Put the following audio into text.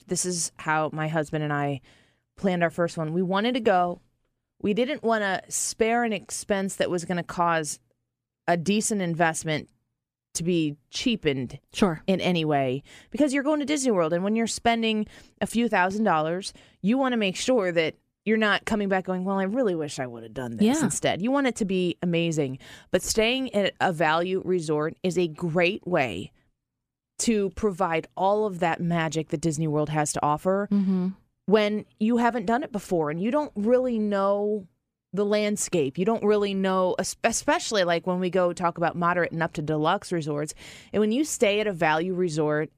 this is how my husband and i planned our first one we wanted to go we didn't want to spare an expense that was going to cause a decent investment to be cheapened sure in any way. Because you're going to Disney World and when you're spending a few thousand dollars, you want to make sure that you're not coming back going, Well, I really wish I would have done this yeah. instead. You want it to be amazing. But staying at a value resort is a great way to provide all of that magic that Disney World has to offer mm-hmm. when you haven't done it before and you don't really know the landscape. You don't really know, especially like when we go talk about moderate and up to deluxe resorts, and when you stay at a value resort